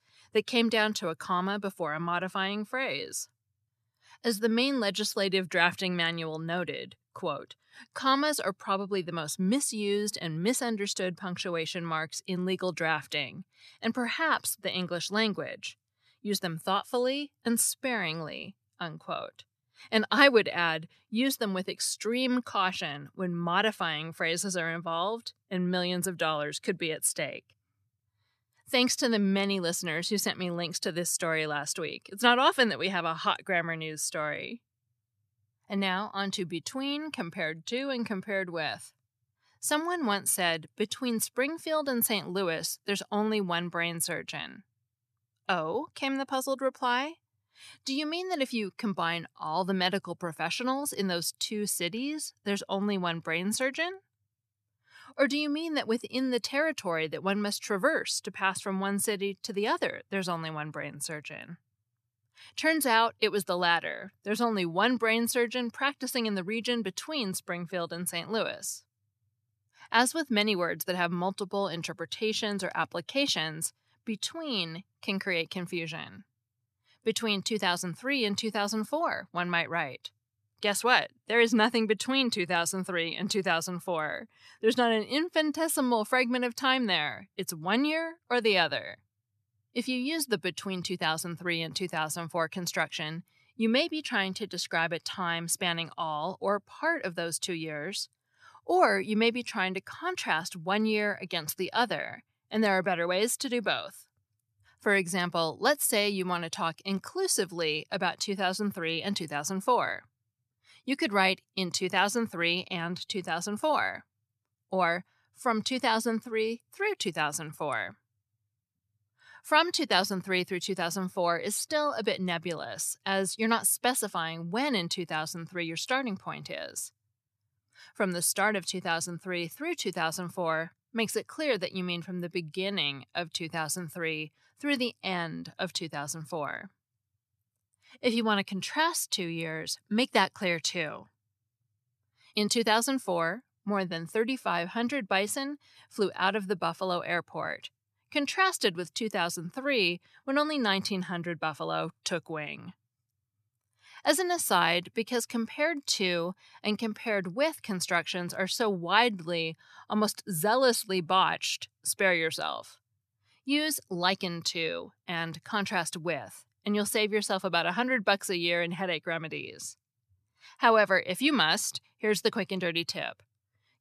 that came down to a comma before a modifying phrase. As the main legislative drafting manual noted, Quote, commas are probably the most misused and misunderstood punctuation marks in legal drafting, and perhaps the English language. Use them thoughtfully and sparingly, unquote. And I would add, use them with extreme caution when modifying phrases are involved and millions of dollars could be at stake. Thanks to the many listeners who sent me links to this story last week. It's not often that we have a hot grammar news story. And now on to between, compared to, and compared with. Someone once said, between Springfield and St. Louis, there's only one brain surgeon. Oh, came the puzzled reply. Do you mean that if you combine all the medical professionals in those two cities, there's only one brain surgeon? Or do you mean that within the territory that one must traverse to pass from one city to the other, there's only one brain surgeon? Turns out it was the latter. There's only one brain surgeon practicing in the region between Springfield and St. Louis. As with many words that have multiple interpretations or applications, between can create confusion. Between 2003 and 2004, one might write. Guess what? There is nothing between 2003 and 2004. There's not an infinitesimal fragment of time there. It's one year or the other. If you use the between 2003 and 2004 construction, you may be trying to describe a time spanning all or part of those two years, or you may be trying to contrast one year against the other, and there are better ways to do both. For example, let's say you want to talk inclusively about 2003 and 2004. You could write in 2003 and 2004, or from 2003 through 2004. From 2003 through 2004 is still a bit nebulous, as you're not specifying when in 2003 your starting point is. From the start of 2003 through 2004 makes it clear that you mean from the beginning of 2003 through the end of 2004. If you want to contrast two years, make that clear too. In 2004, more than 3,500 bison flew out of the Buffalo airport contrasted with 2003 when only 1900 Buffalo took wing. As an aside because compared to and compared with constructions are so widely almost zealously botched, spare yourself. Use like to and contrast with, and you'll save yourself about a hundred bucks a year in headache remedies. However, if you must, here's the quick and dirty tip.